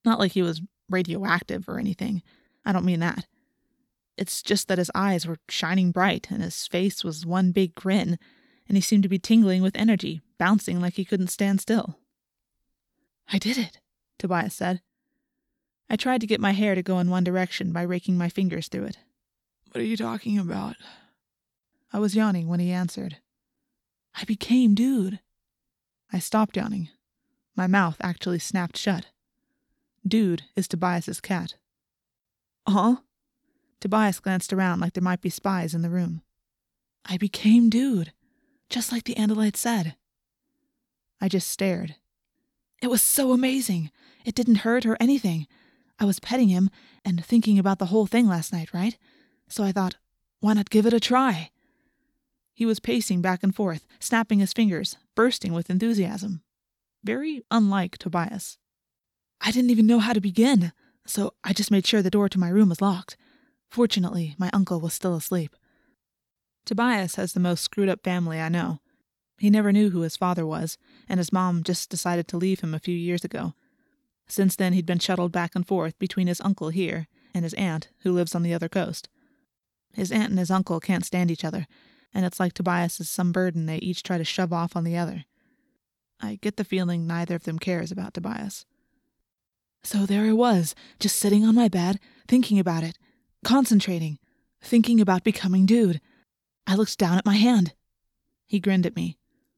Not like he was. Radioactive or anything. I don't mean that. It's just that his eyes were shining bright and his face was one big grin, and he seemed to be tingling with energy, bouncing like he couldn't stand still. I did it, Tobias said. I tried to get my hair to go in one direction by raking my fingers through it. What are you talking about? I was yawning when he answered. I became dude. I stopped yawning. My mouth actually snapped shut. Dude is Tobias's cat, huh? Tobias glanced around like there might be spies in the room. I became dude, just like the Andalite said. I just stared. It was so amazing. It didn't hurt or anything. I was petting him and thinking about the whole thing last night, right? So I thought, why not give it a try? He was pacing back and forth, snapping his fingers, bursting with enthusiasm. Very unlike Tobias. I didn't even know how to begin. So I just made sure the door to my room was locked. Fortunately, my uncle was still asleep. Tobias has the most screwed-up family I know. He never knew who his father was, and his mom just decided to leave him a few years ago. Since then he'd been shuttled back and forth between his uncle here and his aunt who lives on the other coast. His aunt and his uncle can't stand each other, and it's like Tobias is some burden they each try to shove off on the other. I get the feeling neither of them cares about Tobias. So there I was, just sitting on my bed, thinking about it, concentrating, thinking about becoming dude. I looked down at my hand. He grinned at me.